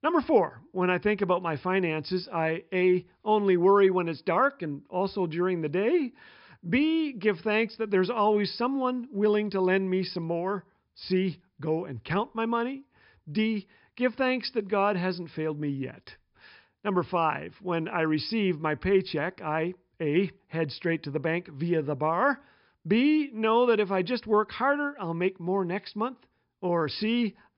Number four. When I think about my finances, I A. Only worry when it's dark and also during the day. B. Give thanks that there's always someone willing to lend me some more. C. Go and count my money. D. Give thanks that God hasn't failed me yet. Number five. When I receive my paycheck, I a. Head straight to the bank via the bar. B. Know that if I just work harder, I'll make more next month. Or C.